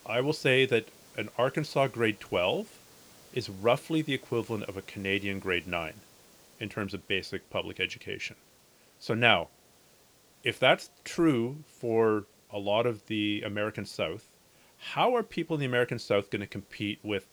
I will say that an Arkansas grade 12 is roughly the equivalent of a Canadian grade nine in terms of basic public education. So, now, if that's true for a lot of the American South, how are people in the American South going to compete with